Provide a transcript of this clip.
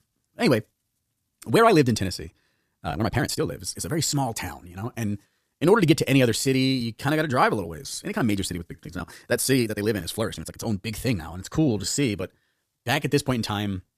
Anyway, where I lived in Tennessee, uh, where my parents still live, is a very small town, you know, and. In order to get to any other city, you kind of got to drive a little ways. Any kind of major city with big things. Now, that city that they live in has flourished and it's like its own big thing now. And it's cool to see. But back at this point in time,